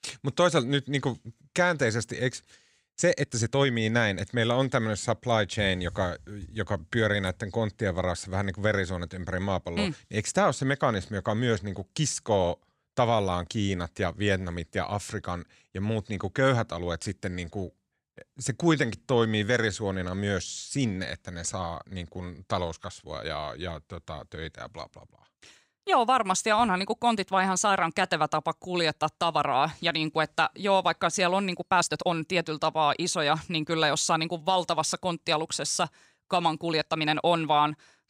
Mutta toisaalta nyt niinku käänteisesti, eikö, se, että se toimii näin, että meillä on tämmöinen supply chain, joka, joka pyörii näiden konttien varassa vähän niin kuin verisuonet ympäri maapalloa, niin mm. eikö tämä ole se mekanismi, joka myös niin kiskoo tavallaan Kiinat ja Vietnamit ja Afrikan ja muut niin köyhät alueet sitten niinku se kuitenkin toimii verisuonina myös sinne, että ne saa niin kuin, talouskasvua ja, ja tota, töitä ja bla bla bla. Joo, varmasti. Ja onhan niin kontit vaihan sairaan kätevä tapa kuljettaa tavaraa. Ja niin kuin, että, joo, vaikka siellä on niin kuin, päästöt on tietyllä tavalla isoja, niin kyllä jossain niin kuin, valtavassa konttialuksessa kaman kuljettaminen on vaan